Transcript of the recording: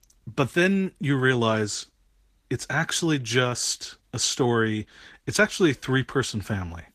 But then you realize it's actually just a story. It's actually a three-person family